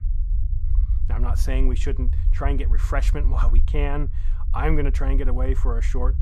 Now, I'm not saying we shouldn't try and get refreshment while we can. I'm going to try and get away for a short